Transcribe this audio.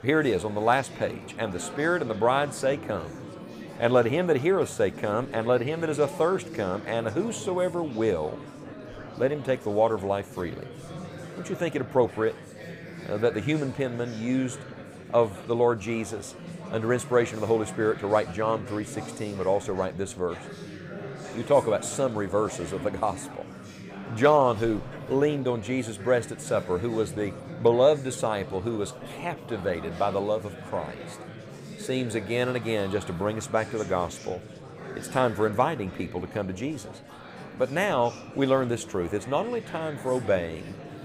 here it is on the last page and the spirit and the bride say come and let him that hear us say come, and let him that is athirst come, and whosoever will, let him take the water of life freely. Don't you think it appropriate uh, that the human penman used of the Lord Jesus, under inspiration of the Holy Spirit, to write John three sixteen, would also write this verse? You talk about summary verses of the gospel. John, who leaned on Jesus' breast at supper, who was the beloved disciple, who was captivated by the love of Christ. Seems again and again just to bring us back to the gospel. It's time for inviting people to come to Jesus. But now we learn this truth. It's not only time for obeying